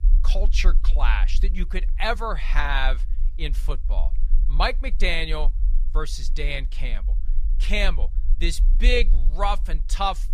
culture clash that you could ever have in football: Mike McDaniel versus Dan Campbell. Campbell, this big, rough, and tough